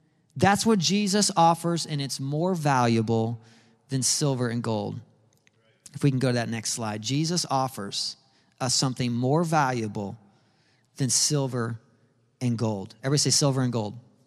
That's what Jesus offers, and it's more valuable than silver and gold. If we can go to that next slide, Jesus offers us something more valuable. Than silver and gold. Everybody say silver and gold. silver